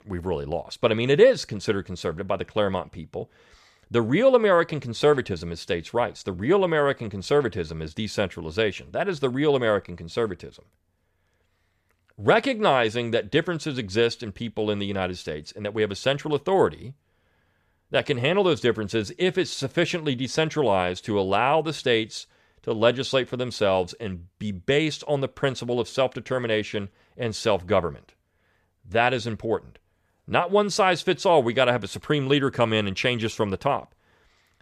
we've really lost. But I mean it is considered conservative by the Claremont people. The real American conservatism is states' rights. The real American conservatism is decentralization. That is the real American conservatism. Recognizing that differences exist in people in the United States and that we have a central authority that can handle those differences if it's sufficiently decentralized to allow the states to legislate for themselves and be based on the principle of self determination and self government. That is important. Not one size fits all. We got to have a supreme leader come in and change us from the top.